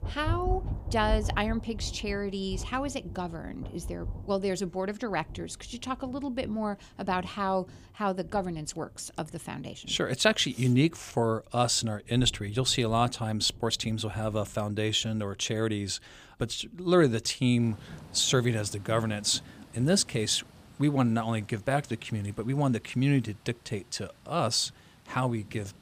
how does Iron Pigs charities how is it governed is there well there's a board of directors could you talk a little bit more about how how the governance works of the foundation sure it's actually unique for us in our industry you'll see a lot of times sports teams will have a foundation or charities but it's literally the team serving as the governance in this case we want to not only give back to the community but we want the community to dictate to us how we give